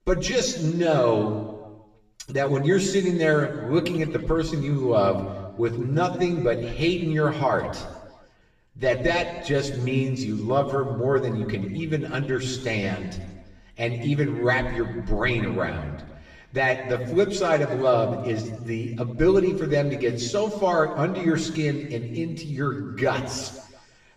But just know that when you're sitting there looking at the person you love with nothing but hate in your heart, that that just means you love her more than you can even understand and even wrap your brain around that the flip side of love is the ability for them to get so far under your skin and into your guts